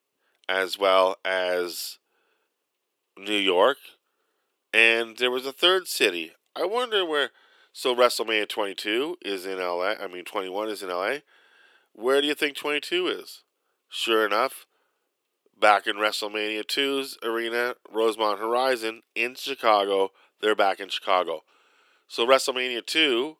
as well as New York. And there was a third city. I wonder where. So, WrestleMania 22 is in LA. I mean, 21 is in LA. Where do you think 22 is? Sure enough, back in WrestleMania 2's arena, Rosemont Horizon in Chicago. They're back in Chicago. So, WrestleMania 2